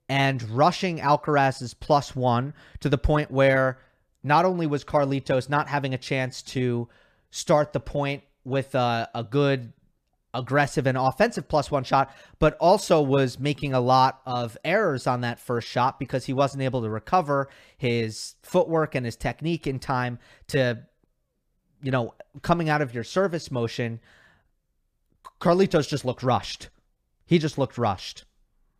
and rushing Alcaraz's plus one to the point where not only was Carlitos not having a chance to start the point with a, a good... Aggressive and offensive plus one shot, but also was making a lot of errors on that first shot because he wasn't able to recover his footwork and his technique in time to, you know, coming out of your service motion. Carlitos just looked rushed. He just looked rushed,